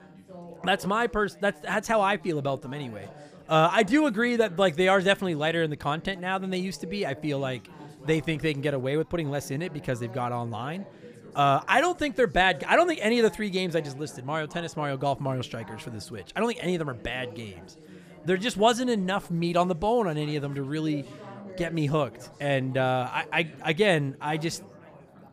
That's my person that's that's how I feel about them anyway. Uh, i do agree that like they are definitely lighter in the content now than they used to be i feel like they think they can get away with putting less in it because they've got online uh, i don't think they're bad i don't think any of the three games i just listed mario tennis mario golf mario strikers for the switch i don't think any of them are bad games there just wasn't enough meat on the bone on any of them to really get me hooked and uh, I, I again i just